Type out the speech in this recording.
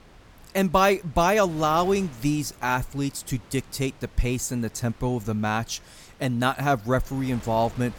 And by by allowing these athletes to dictate the pace and the tempo of the match, and not have referee involvement,